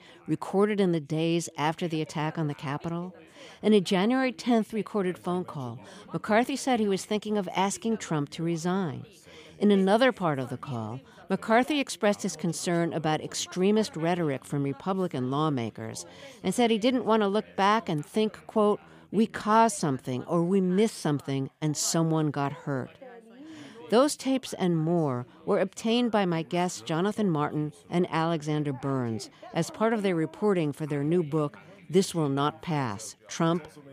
recorded in the days after the attack on the Capitol? In a January 10th recorded phone call, McCarthy said he was thinking of asking Trump to resign. In another part of the call, McCarthy expressed his concern about extremist rhetoric from Republican lawmakers and said he didn't want to look back and think, quote, we caused something or we missed something and someone got hurt. Those tapes and more were obtained by my guests Jonathan Martin and Alexander Burns as part of their reporting for their new book, This Will Not Pass, Trump,